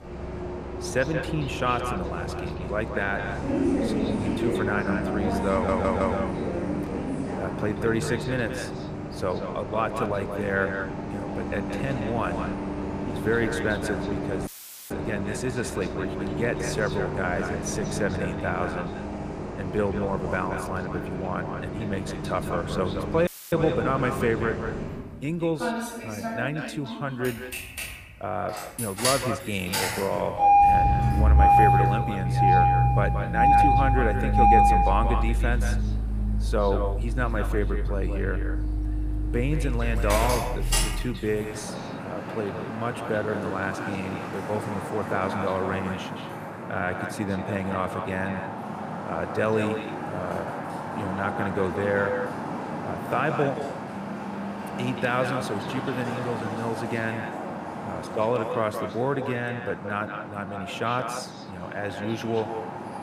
17 shots in the last game. We like that. Yeah, he was only two for nine on threes, though. Uh, played 36 minutes, so a lot to like there. You know, but at 10-1, he's very expensive because again, this is a slate where you can get several guys at 8,000 and build more of a balanced lineup if you want. And he makes it tougher, so he's playable but not my favorite. Ingles, 9200. 9, uh, you know, love his game overall. And one of my favorite Olympians here, but 9,200. I think he'll get some Bonga defense, so he's not my favorite play here. Baines and Landall, the, the two bigs, uh, played much better in the last game. They're both in the four thousand dollar range. Uh, I could see them paying it off again. Uh, Deli, uh, you know, not going to go there. Uh, Thibault, eight thousand, so he's cheaper than Ingles and Mills again. Uh, solid across the board again, but not not many shots, you know, as usual.